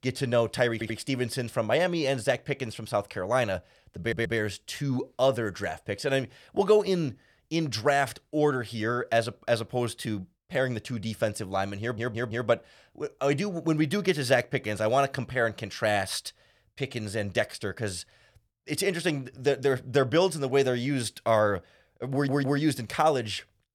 get to know Tyreek Stevenson from Miami and Zach Pickens from South Carolina, the Bears two other draft picks. And I mean, we'll go in in draft order here as a, as opposed to pairing the two defensive linemen here, but I do when we do get to Zach Pickens, I want to compare and contrast Pickens and Dexter cuz it's interesting that their their builds and the way they're used are were used in college